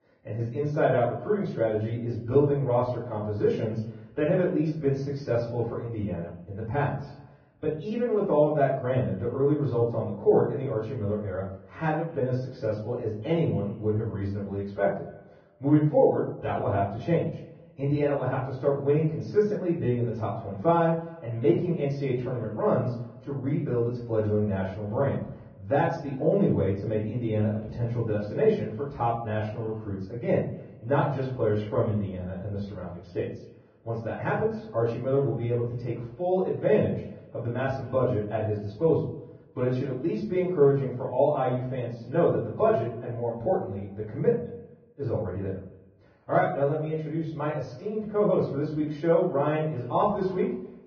and his inside out recruiting strategy is building roster compositions that have at least been successful for Indiana in the past. But even with all of that granted, the early results on the court in the Archie Miller era haven't been as successful as anyone would have reasonably expected. Moving forward, that will have to change. Indiana will have to start winning consistently, being in the top 25, and making NCAA tournament runs to rebuild its fledgling national brand. That's the only way to make Indiana a potential destination for top national recruits again, not just players from Indiana and the surrounding states. Once that happens, Archie Miller will be able to take full advantage of the massive budget at his disposal. But it should at least be encouraging for all IU fans to know that the budget, and more importantly, the commitment, is already there. All right, now let me introduce my esteemed co host for this week's show. Ryan is off this week.